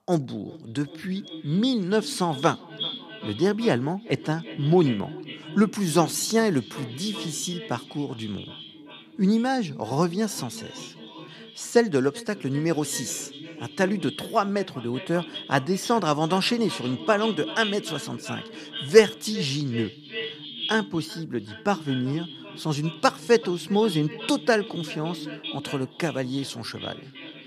Hambourg depuis 1920. Le derby allemand est un monument, le plus ancien et le plus difficile parcours du monde. Une image revient sans cesse celle de l'obstacle numéro 6, un talus de 3 mètres de hauteur à descendre avant d'enchaîner sur une palanque de 1 mètre 65. Vertigineux. Impossible d'y parvenir sans une parfaite osmose et une totale confiance entre le cavalier et son cheval.